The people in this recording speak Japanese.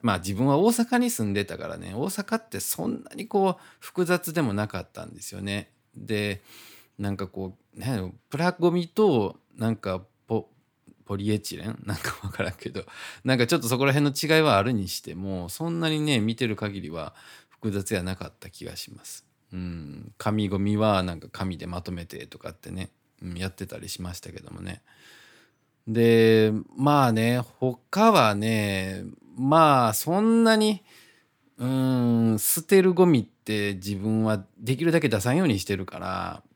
あまあ自分は大阪に住んでたからね大阪ってそんなにこう複雑でもなかったんですよねでなんかこうねプラゴミとなんかポリエチレンなんか分からんけどなんかちょっとそこら辺の違いはあるにしてもそんなにね見てる限りは複雑やなかった気がします。うん紙ゴミはなんか紙でまとめてとかってね、うん、やってたりしましたけどもね。でまあね他はねまあそんなにうーん捨てるゴミって自分はできるだけ出さんようにしてるから